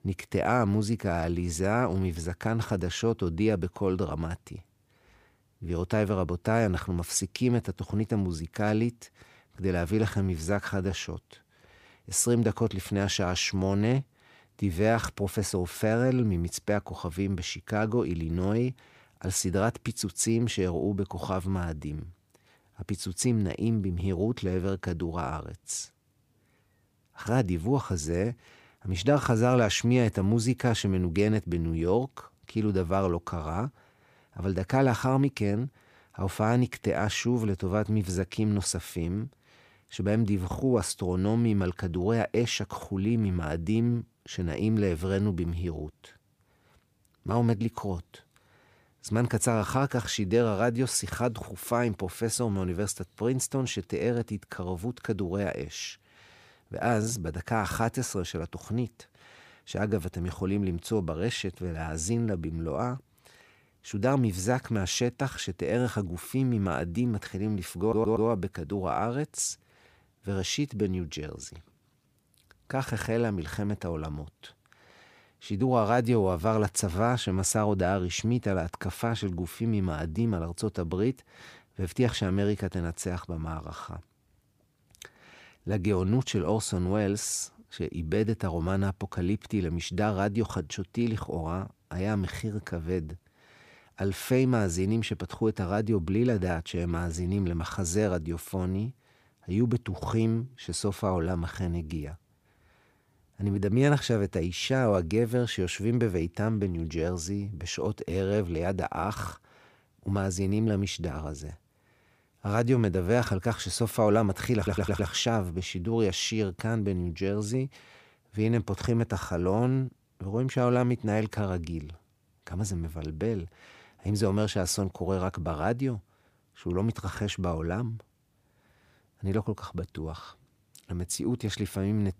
נקטעה המוזיקה העליזה ומבזקן חדשות הודיעה בקול דרמטי. גבירותיי ורבותיי, אנחנו מפסיקים את התוכנית המוזיקלית כדי להביא לכם מבזק חדשות. עשרים דקות לפני השעה שמונה, דיווח פרופסור פרל ממצפה הכוכבים בשיקגו, אילינוי, על סדרת פיצוצים שאירעו בכוכב מאדים. הפיצוצים נעים במהירות לעבר כדור הארץ. אחרי הדיווח הזה, המשדר חזר להשמיע את המוזיקה שמנוגנת בניו יורק, כאילו דבר לא קרה, אבל דקה לאחר מכן, ההופעה נקטעה שוב לטובת מבזקים נוספים, שבהם דיווחו אסטרונומים על כדורי האש הכחולים ממאדים, שנעים לעברנו במהירות. מה עומד לקרות? זמן קצר אחר כך שידר הרדיו שיחה דחופה עם פרופסור מאוניברסיטת פרינסטון, שתיאר את התקרבות כדורי האש. ואז, בדקה ה-11 של התוכנית, שאגב, אתם יכולים למצוא ברשת ולהאזין לה במלואה, שודר מבזק מהשטח שתיאר איך הגופים ממאדים מתחילים לפגוע בכדור הארץ, וראשית בניו ג'רזי. כך החלה מלחמת העולמות. שידור הרדיו הועבר לצבא, שמסר הודעה רשמית על ההתקפה של גופים ממאדים על ארצות הברית, והבטיח שאמריקה תנצח במערכה. לגאונות של אורסון וולס, שאיבד את הרומן האפוקליפטי למשדר רדיו חדשותי לכאורה, היה מחיר כבד. אלפי מאזינים שפתחו את הרדיו בלי לדעת שהם מאזינים למחזה רדיופוני, היו בטוחים שסוף העולם אכן הגיע. אני מדמיין עכשיו את האישה או הגבר שיושבים בביתם בניו ג'רזי בשעות ערב ליד האח ומאזינים למשדר הזה. הרדיו מדווח על כך שסוף העולם מתחיל עכשיו בשידור ישיר כאן בניו ג'רזי, והנה הם פותחים את החלון ורואים שהעולם מתנהל כרגיל. כמה זה מבלבל. האם זה אומר שהאסון קורה רק ברדיו? שהוא לא מתרחש בעולם? אני לא כל כך בטוח. למציאות יש לפעמים